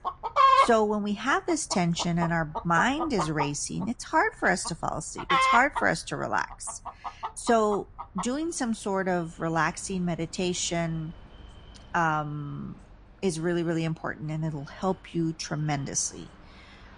So, when we have this tension and our mind is racing, it's hard for us to fall asleep. It's hard for us to relax. So, doing some sort of relaxing meditation um, is really, really important and it'll help you tremendously.